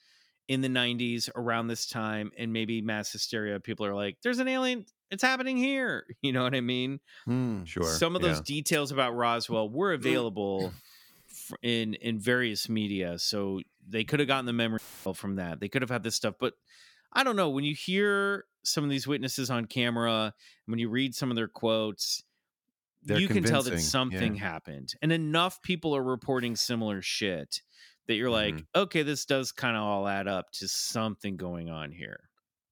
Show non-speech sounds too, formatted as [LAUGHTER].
in the 90s around this time. And maybe mass hysteria, people are like, there's an alien. It's happening here. You know what I mean? Mm, sure. Some of those yeah. details about Roswell were available. [LAUGHS] In in various media. So they could have gotten the memory medal from that. They could have had this stuff. But I don't know. When you hear some of these witnesses on camera, when you read some of their quotes, They're you convincing. can tell that something yeah. happened. And enough people are reporting similar shit that you're like, mm-hmm. okay, this does kind of all add up to something going on here.